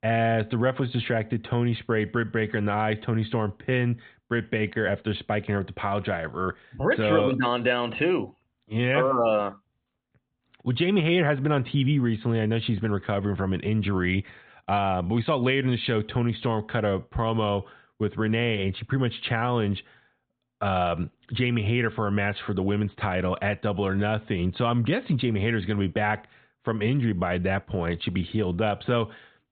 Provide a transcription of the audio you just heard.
As the ref was distracted, Tony sprayed Britt Baker in the eyes. Tony Storm pinned Britt Baker after spiking her with the pile driver. Britt's so, really gone down too. Yeah. Or, uh... Well, Jamie Hayer has been on TV recently. I know she's been recovering from an injury. Uh, but we saw later in the show Tony Storm cut a promo with Renee, and she pretty much challenged um, Jamie Hader for a match for the women's title at Double or Nothing. So I'm guessing Jamie Hader is going to be back from injury by that point. She'll be healed up. So